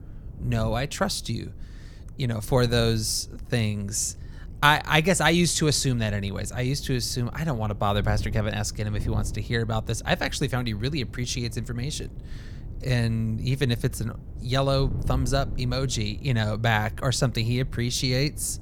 no, I trust you, you know, for those things. I, I guess I used to assume that, anyways. I used to assume I don't want to bother Pastor Kevin asking him if he wants to hear about this. I've actually found he really appreciates information. And even if it's a yellow thumbs up emoji, you know, back or something, he appreciates